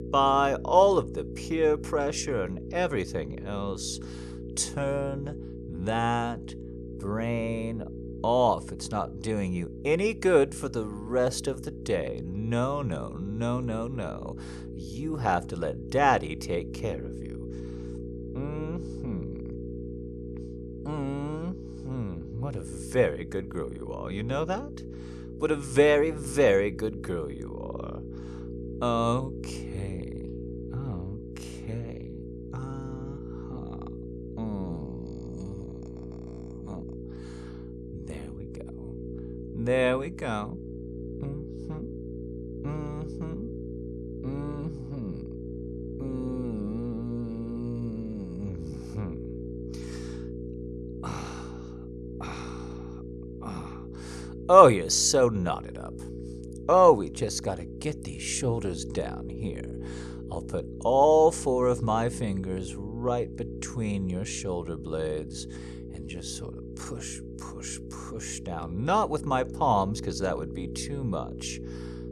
by, all of the peer pressure and everything else. Turn that brain off. It's not doing you any good for the rest of the day. No, no, no, no, no. You have to let Daddy take care of you. Mm hmm. Mm hmm. What a very good girl you are. You know that? What a very, very good girl you are. Okay. Okay. Uh huh. Oh. There we go. There we go. Mm hmm. Mm hmm. Mm hmm. Mm-hmm. oh you're so knotted up oh we just got to get these shoulders down here i'll put all four of my fingers right between your shoulder blades and just sort of push push push down not with my palms because that would be too much